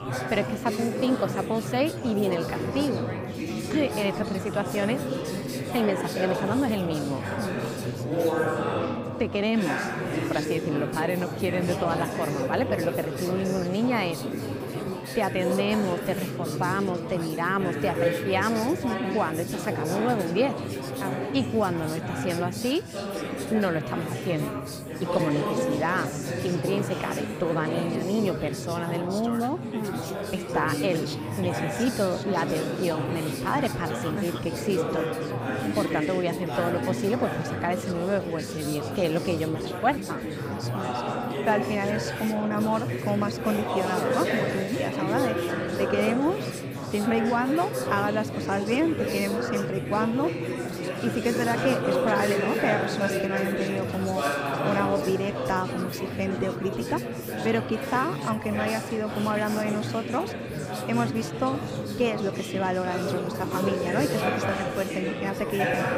pero es que saco un 5, saco un 6 y viene el castigo. Bueno. En estas tres situaciones. El mensaje que me están dando es el mismo. Mm. Te queremos, por así decirlo, los padres nos quieren de todas las formas, ¿vale? Pero lo que recibo ninguna niña es te atendemos, te reforzamos, te miramos, te apreciamos uh-huh. cuando estás sacando un nuevo un 10. Claro. Y cuando no está siendo así, no lo estamos haciendo. Y como necesidad intrínseca de toda niña, niño persona del mundo, uh-huh. está el necesito la atención de mis padres para sentir uh-huh. que existo. Por tanto, voy a hacer todo lo posible pues por sacar ese nueve o ese 10, que es lo que ellos me refuerzan. Eso es. Pero al final es como un amor como más condicionado, ¿no? Como tú dirías ahora de te queremos siempre sí. y cuando, hagas las cosas bien, te queremos siempre y cuando. Y sí que es verdad que es probable, ¿no? Que haya personas que no hayan tenido como una voz directa, como exigente o crítica. Pero quizá, aunque no haya sido como hablando de nosotros, hemos visto qué es lo que se valora dentro de nuestra familia, ¿no? Y qué es lo que se refuerza. Imagínate que dicen,